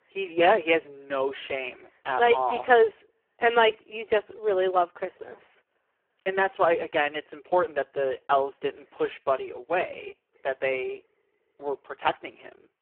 He yeah. He has no shame at like, all Like, because. And, like, you just really love Christmas. And that's why, again, it's important that the elves didn't push Buddy away, that they were protecting him,